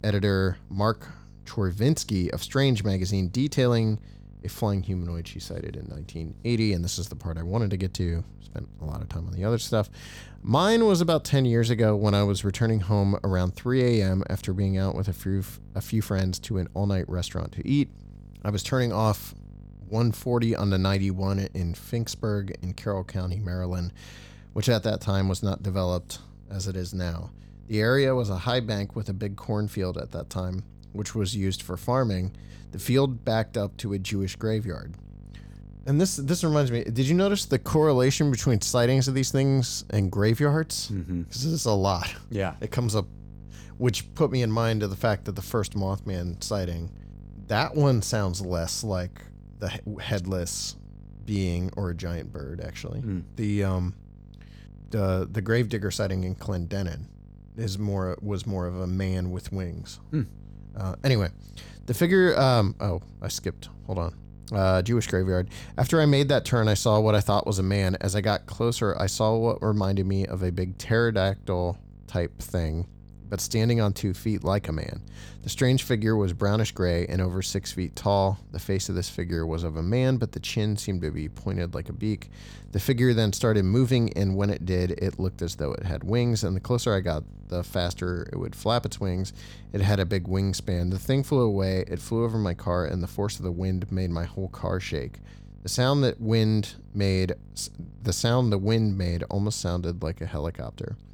editor Mark Chorvinsky of Strange Magazine detailing a flying humanoid she cited in 1980. And this is the part I wanted to get to. Spent a lot of time on the other stuff. Mine was about 10 years ago when I was returning home around 3 a.m. after being out with a few a few friends to an all night restaurant to eat. I was turning off. One forty on the ninety-one in Finksburg in Carroll County, Maryland, which at that time was not developed as it is now. The area was a high bank with a big cornfield at that time, which was used for farming. The field backed up to a Jewish graveyard, and this this reminds me. Did you notice the correlation between sightings of these things and graveyards? Because mm-hmm. this is a lot. Yeah, it comes up, which put me in mind of the fact that the first Mothman sighting. That one sounds less like. The headless being, or a giant bird, actually mm. the um, the the grave digger setting in Clendenin is more was more of a man with wings. Mm. Uh, anyway, the figure. Um, oh, I skipped. Hold on, uh, Jewish graveyard. After I made that turn, I saw what I thought was a man. As I got closer, I saw what reminded me of a big pterodactyl type thing but standing on two feet like a man. The strange figure was brownish gray and over 6 feet tall. The face of this figure was of a man, but the chin seemed to be pointed like a beak. The figure then started moving and when it did, it looked as though it had wings and the closer I got, the faster it would flap its wings. It had a big wingspan. The thing flew away. It flew over my car and the force of the wind made my whole car shake. The sound that wind made the sound the wind made almost sounded like a helicopter.